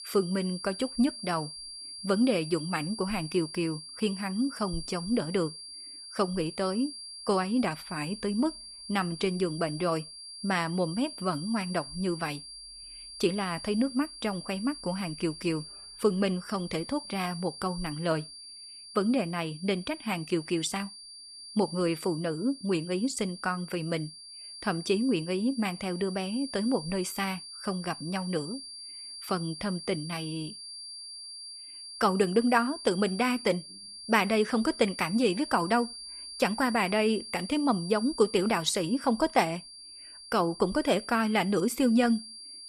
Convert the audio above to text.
Phương Minh có chút nhức đầu. Vấn đề dụng mảnh của Hàng Kiều Kiều khiến hắn không chống đỡ được. Không nghĩ tới, cô ấy đã phải tới mức nằm trên giường bệnh rồi mà mồm mép vẫn ngoan độc như vậy. Chỉ là thấy nước mắt trong khóe mắt của Hàng Kiều Kiều, Phương Minh không thể thốt ra một câu nặng lời vấn đề này nên trách hàng kiều kiều sao một người phụ nữ nguyện ý sinh con vì mình thậm chí nguyện ý mang theo đứa bé tới một nơi xa không gặp nhau nữa phần thâm tình này cậu đừng đứng đó tự mình đa tình bà đây không có tình cảm gì với cậu đâu chẳng qua bà đây cảm thấy mầm giống của tiểu đạo sĩ không có tệ cậu cũng có thể coi là nữ siêu nhân